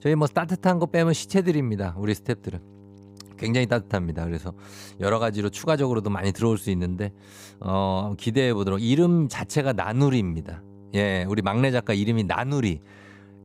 저희 뭐 따뜻한 거 빼면 시체들입니다. 우리 스텝들은. 굉장히 따뜻합니다. 그래서 여러 가지로 추가적으로도 많이 들어올 수 있는데, 어, 기대해 보도록. 이름 자체가 나누리입니다. 예, 우리 막내 작가 이름이 나누리.